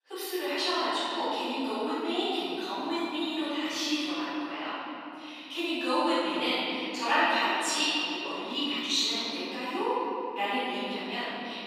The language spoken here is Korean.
흡수를 하셔가지고, Can you go with me? Can you come with me? 로 다시 들어가는 거예요. Can you go with me? 는 저랑 같이 어디 멀리 가주시면 안 될까요? 라는 의미라면,